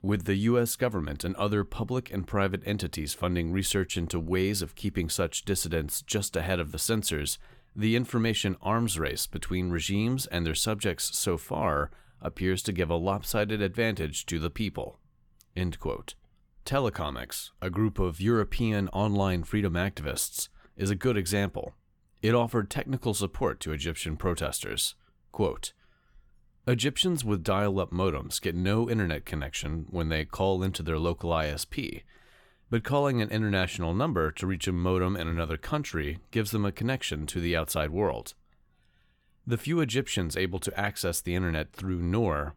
With the U.S. government and other public and private entities funding research into ways of keeping such dissidents just ahead of the censors, the information arms race between regimes and their subjects so far. Appears to give a lopsided advantage to the people. End quote Telecomics, a group of European online freedom activists, is a good example. It offered technical support to Egyptian protesters. Quote, Egyptians with dial up modems get no internet connection when they call into their local ISP, but calling an international number to reach a modem in another country gives them a connection to the outside world the few egyptians able to access the internet through nor